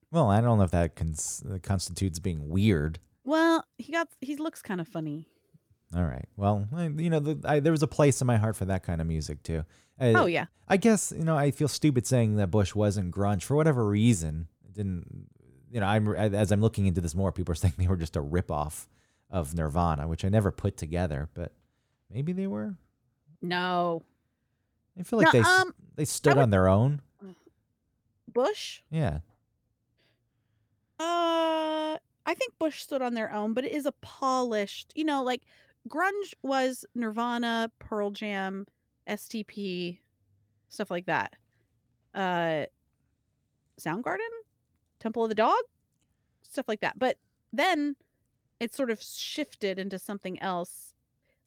Well, I don't know if that con- constitutes being weird. Well, he got he looks kind of funny. All right. Well, I, you know, the, I, there was a place in my heart for that kind of music too. I, oh yeah. I guess you know I feel stupid saying that Bush wasn't grunge for whatever reason. It didn't you know i'm as i'm looking into this more people are saying they were just a rip off of nirvana which i never put together but maybe they were no i feel like no, they, um, they stood would, on their own bush yeah Uh, i think bush stood on their own but it is a polished you know like grunge was nirvana pearl jam stp stuff like that uh soundgarden Temple of the Dog, stuff like that. But then, it sort of shifted into something else.